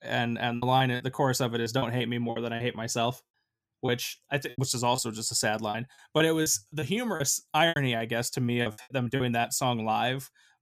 and and the line, the chorus of it is "Don't hate me more than I hate myself," which I think, which is also just a sad line. But it was the humorous irony, I guess, to me of them doing that song live